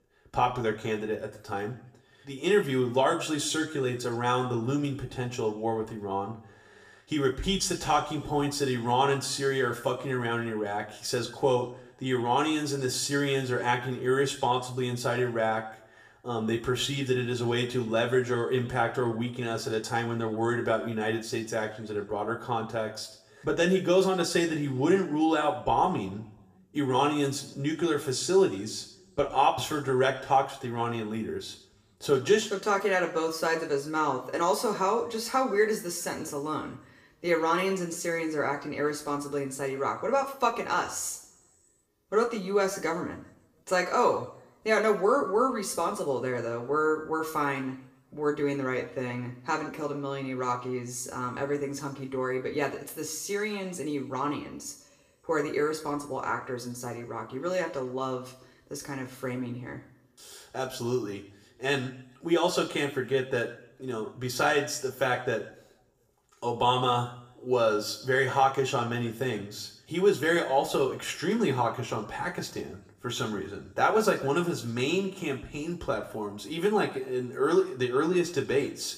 popular candidate at the time the interview largely circulates around the looming potential of war with iran he repeats the talking points that iran and syria are fucking around in iraq he says quote the iranians and the syrians are acting irresponsibly inside iraq um, they perceive that it is a way to leverage or impact or weaken us at a time when they're worried about United States actions in a broader context. But then he goes on to say that he wouldn't rule out bombing Iranians' nuclear facilities, but opts for direct talks with Iranian leaders. So just. They're so talking out of both sides of his mouth. And also, how just how weird is this sentence alone? The Iranians and Syrians are acting irresponsibly inside Iraq. What about fucking us? What about the US government? It's like, oh yeah no we're, we're responsible there though we're, we're fine we're doing the right thing haven't killed a million iraqis um, everything's hunky-dory but yeah it's the syrians and iranians who are the irresponsible actors inside iraq you really have to love this kind of framing here absolutely and we also can't forget that you know besides the fact that obama was very hawkish on many things he was very also extremely hawkish on pakistan for some reason that was like one of his main campaign platforms even like in early the earliest debates